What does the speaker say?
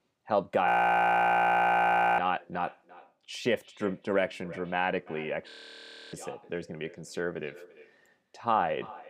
help guide not not shift dr- direction dramatically actually opposite there's going to be a conservative tide